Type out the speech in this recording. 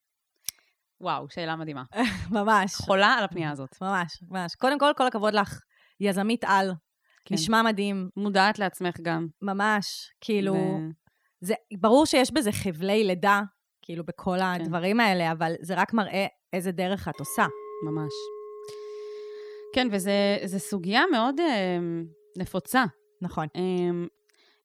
וואו, שאלה מדהימה. ממש. חולה על הפנייה הזאת. ממש, ממש. קודם כל, כל הכבוד לך, יזמית על. כן. נשמע מדהים. מודעת לעצמך גם. ממש. כאילו, ו... זה... ברור שיש בזה חבלי לידה. כאילו, בכל הדברים כן. האלה, אבל זה רק מראה איזה דרך את עושה. ממש. כן, וזו סוגיה מאוד נפוצה. Euh, נכון. Um,